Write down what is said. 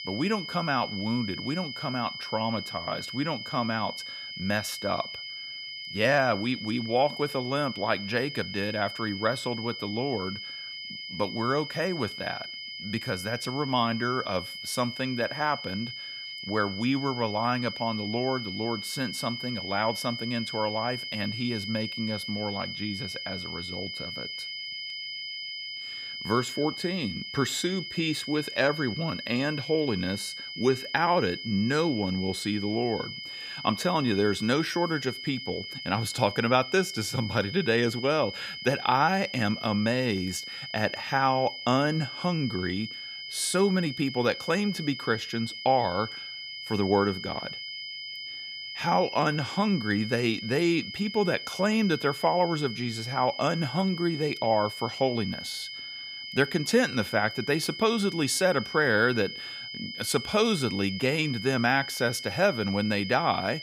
But we don't come out wounded. We don't come out traumatized. We don't come out messed up. Yeah, we, we walk with a limp like Jacob did after he wrestled with the Lord, but we're okay with that because that's a reminder of something that happened where we were relying upon the Lord. The Lord sent something, allowed something into our life, and he is making us more like Jesus as a result of it verse 14 Pursue peace with everyone and holiness without it no one will see the Lord I'm telling you there's no shortage of people and I was talking about this to somebody today as well that I am amazed at how unhungry so many people that claim to be Christians are for the word of God How unhungry they they people that claim that they're followers of Jesus how unhungry they are for holiness they're content in the fact that they supposedly said a prayer that supposedly gained them access to heaven when they die.